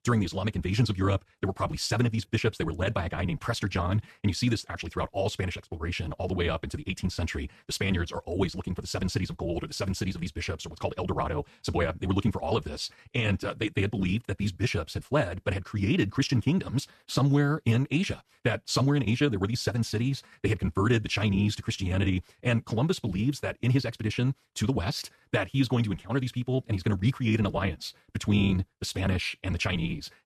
during the islamic invasions of europe there were probably seven of these bishops. They were led by a guy named Prester John. and you see this actually throughout all Spanish exploration all the way up into the 18th century. The Spaniards are always looking for the seven cities of gold or the seven cities of these bishops, or what's called El Dorado, Saboya. They were looking for all of this. and uh, they, they had believed that these bishops had fled but had created Christian kingdoms somewhere in Asia. That somewhere in Asia, there were these seven cities. They had converted the Chinese to Christianity. And Columbus believes that in his expedition to the West, that he is going to encounter these people and he's going to recreate an alliance between the Spanish and the Chinese.